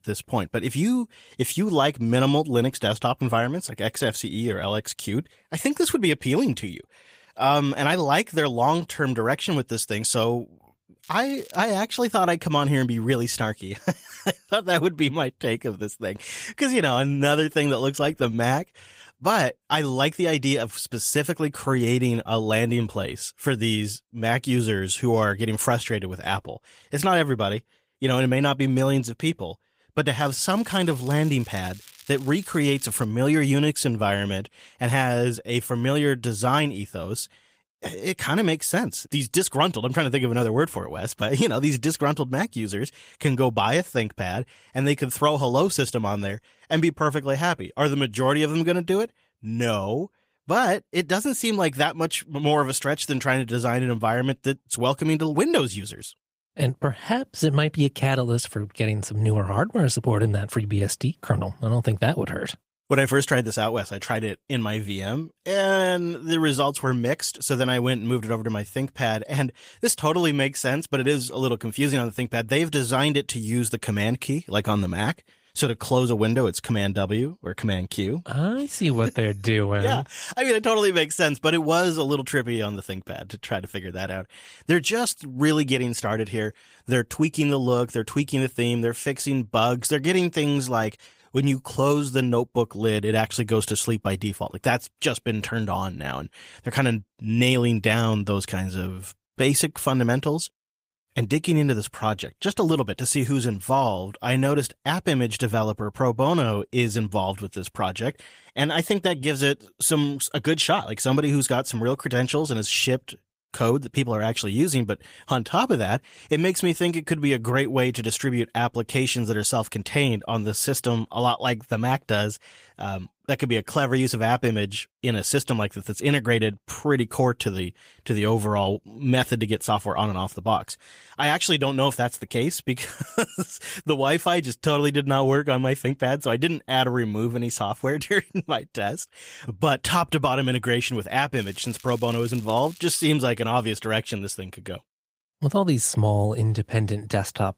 this point, but if you, if you like minimal linux desktop environments like xfce or lxqt, i think this would be appealing to you. Um, and I like their long term direction with this thing. So I, I actually thought I'd come on here and be really snarky. I thought that would be my take of this thing. Cause you know, another thing that looks like the Mac, but I like the idea of specifically creating a landing place for these Mac users who are getting frustrated with Apple. It's not everybody, you know, and it may not be millions of people. But to have some kind of landing pad that recreates a familiar Unix environment and has a familiar design ethos, it kind of makes sense. These disgruntled, I'm trying to think of another word for it, Wes, but you know, these disgruntled Mac users can go buy a ThinkPad and they can throw hello system on there and be perfectly happy. Are the majority of them gonna do it? No. But it doesn't seem like that much more of a stretch than trying to design an environment that's welcoming to Windows users. And perhaps it might be a catalyst for getting some newer hardware support in that FreeBSD kernel. I don't think that would hurt. When I first tried this out, Wes, I tried it in my VM and the results were mixed. So then I went and moved it over to my ThinkPad. And this totally makes sense, but it is a little confusing on the ThinkPad. They've designed it to use the command key, like on the Mac so to close a window it's command w or command q i see what they're doing yeah. i mean it totally makes sense but it was a little trippy on the thinkpad to try to figure that out they're just really getting started here they're tweaking the look they're tweaking the theme they're fixing bugs they're getting things like when you close the notebook lid it actually goes to sleep by default like that's just been turned on now and they're kind of nailing down those kinds of basic fundamentals and digging into this project just a little bit to see who's involved i noticed app image developer pro bono is involved with this project and i think that gives it some a good shot like somebody who's got some real credentials and has shipped code that people are actually using but on top of that it makes me think it could be a great way to distribute applications that are self-contained on the system a lot like the mac does um, that could be a clever use of app image in a system like this that's integrated pretty core to the, to the overall method to get software on and off the box i actually don't know if that's the case because the wi-fi just totally did not work on my thinkpad so i didn't add or remove any software during my test but top to bottom integration with app image since pro bono is involved just seems like an obvious direction this thing could go with all these small independent desktop